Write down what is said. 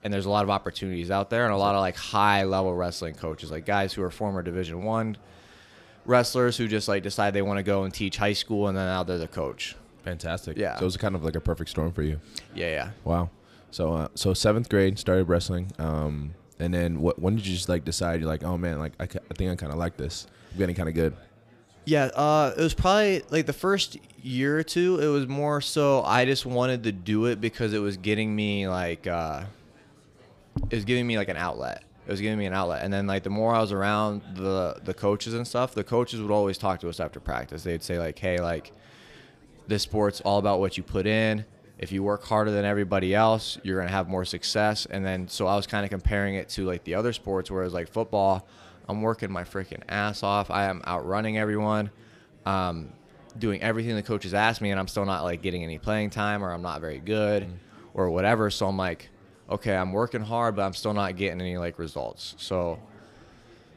and there's a lot of opportunities out there and a lot of like high level wrestling coaches like guys who are former division one wrestlers who just like decide they want to go and teach high school, and then out they're the coach, fantastic, yeah, so it was kind of like a perfect storm for you yeah, yeah, wow, so uh so seventh grade started wrestling um. And then what? When did you just like decide? You're like, oh man, like I, I think I kind of like this. I'm getting kind of good. Yeah, uh, it was probably like the first year or two. It was more so I just wanted to do it because it was getting me like uh, it was giving me like an outlet. It was giving me an outlet. And then like the more I was around the the coaches and stuff, the coaches would always talk to us after practice. They'd say like, hey, like this sport's all about what you put in. If you work harder than everybody else, you're going to have more success. And then, so I was kind of comparing it to like the other sports, whereas like football, I'm working my freaking ass off. I am outrunning everyone, um, doing everything the coaches asked me, and I'm still not like getting any playing time or I'm not very good mm-hmm. or whatever. So I'm like, okay, I'm working hard, but I'm still not getting any like results. So,